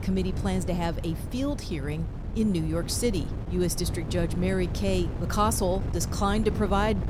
committee plans to have a field hearing in New York City, US District Judge Mary K. McAskill declined to provide